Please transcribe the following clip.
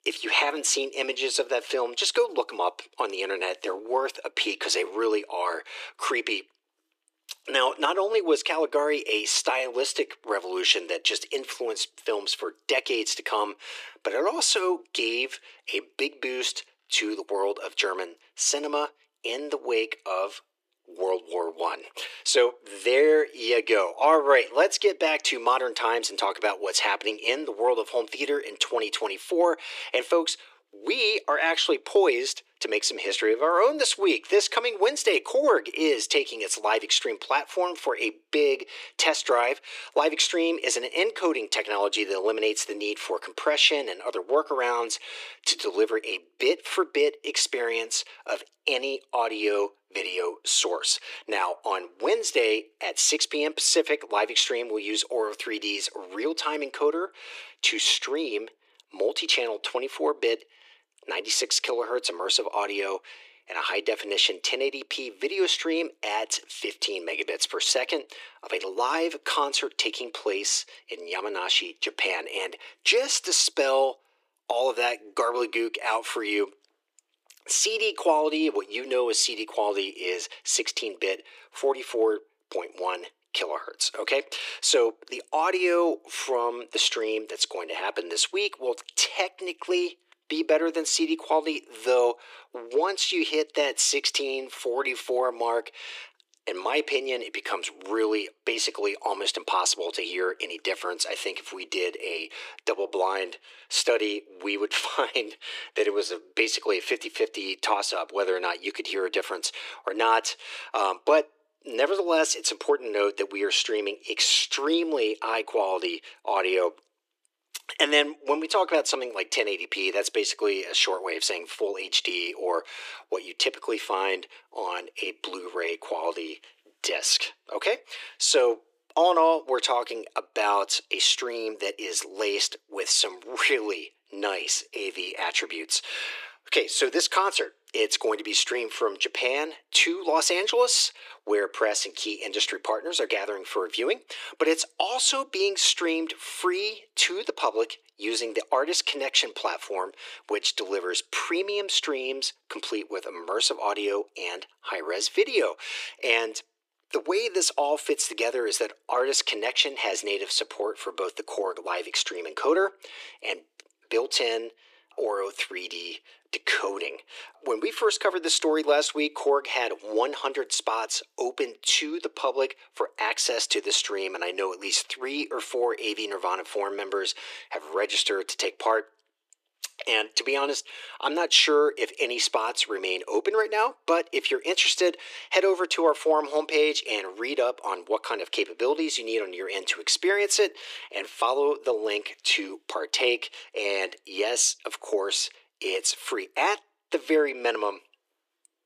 If you haven't seen images of that film, just go look them up on the internet. They're worth a peek because they really are creepy. Now, not only was Caligari a stylistic revolution that just influenced films for decades to come, but it also gave a big boost to the world of German cinema in the wake of. World War 1. So there you go. All right, let's get back to modern times and talk about what's happening in the world of home theater in 2024. And folks, we are actually poised to make some history of our own this week. This coming Wednesday, Korg is taking its Live Extreme platform for a big test drive. Live Extreme is an encoding technology that eliminates the need for compression and other workarounds to deliver a bit for bit experience of any audio video source. Now, on Wednesday at 6 p.m. Pacific, Live Extreme will use Oro 3D's real time encoder to stream multi channel 24 bit. 96 kilohertz immersive audio and a high definition 1080p video stream at 15 megabits per second of a live concert taking place in Yamanashi, Japan. And just to spell all of that garbled gook out for you, CD quality, what you know as CD quality, is 16 bit 44.1 kilohertz. Okay. So the audio from the stream that's going to happen this week will technically be better than CD quality, though. Once you hit that 1644 mark, in my opinion, it becomes really basically almost impossible to hear any difference. I think if we did a double blind study, we would find that it was a, basically a 50 50 toss up whether or not you could hear a difference or not. Um, but nevertheless, it's important to note that we are streaming extremely high quality audio. And then, when we talk about something like 1080p, that's basically a short way of saying full HD or what you typically find on a Blu ray quality disc. Okay. So, all in all, we're talking about a stream that is laced with some really nice AV attributes. Okay. So, this concert. It's going to be streamed from Japan to Los Angeles, where press and key industry partners are gathering for reviewing. But it's also being streamed free to the public using the Artist Connection platform, which delivers premium streams complete with immersive audio and high res video. And the way this all fits together is that Artist Connection has native support for both the Korg Live Extreme Encoder and built in. Auro 3D decoding. When we first covered this story last week, Korg had 100 spots open to the public for access to the stream, and I know at least three or four AV Nirvana forum members have registered to take part. And to be honest, I'm not sure if any spots remain open right now. But if you're interested, head over to our forum homepage and read up on what kind of capabilities you need on your end to experience it and follow the link to partake. And yes, of course, it's free at the very minimum.